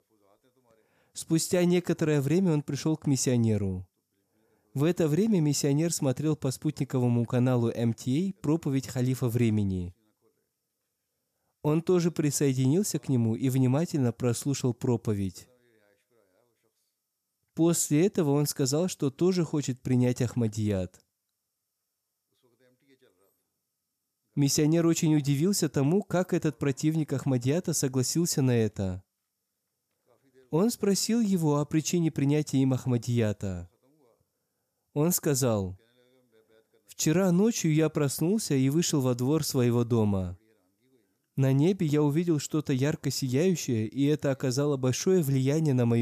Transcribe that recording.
Спустя некоторое время он пришел к миссионеру. В это время миссионер смотрел по спутниковому каналу МТА проповедь Халифа времени. Он тоже присоединился к нему и внимательно прослушал проповедь. После этого он сказал, что тоже хочет принять Ахмадияд. Миссионер очень удивился тому, как этот противник Ахмадиата согласился на это. Он спросил его о причине принятия им Ахмадиата. Он сказал, «Вчера ночью я проснулся и вышел во двор своего дома. На небе я увидел что-то ярко сияющее, и это оказало большое влияние на